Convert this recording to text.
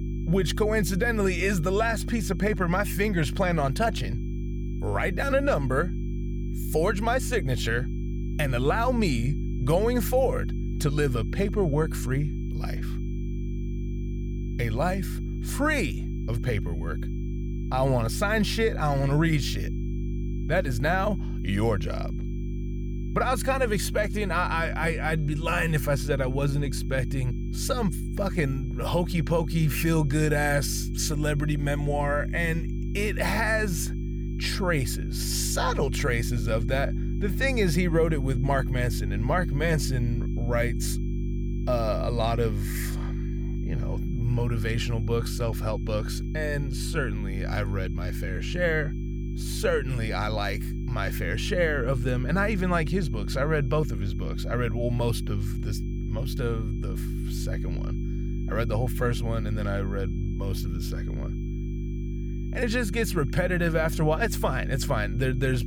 Which coincidentally is the last piece of paper my fingers plan on touching. Write down a number, forge my signature, and allow me going forward to live a paperwork free life. A life free of paperwork. I want to sign shit, I want to read shit. That is now your job. But I was kind of expecting, I, I, I'd be lying if I said I wasn't expecting some fucking hokey pokey, feel good ass celebrity memoir. And it has traces, subtle traces of that. The thing is, he wrote it with Mark Manson. And Mark Manson writes uh, a lot of, you know, motivational books, self help books. And certainly I've read my fair share certainly i like my fair share of them and i even like his books i read both of his books i read well most of this most of the f- second one i read the whole first one and then i read most of the second one and it just gets repetitive after a while it's fine it's fine there, there's